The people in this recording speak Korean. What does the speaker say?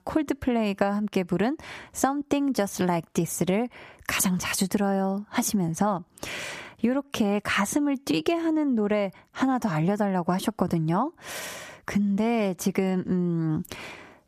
콜드 플레이가 함께 부른 'Something Just Like This'를 가장 자주 들어요 하시면서 요렇게 가슴을 뛰게 하는 노래 하나 더 알려달라고 하셨거든요 근데 지금 음~